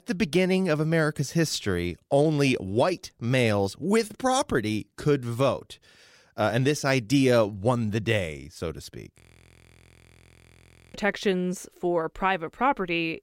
the beginning of America's history, only white males with property could vote. Uh, and this idea won the day, so to speak. protections for private property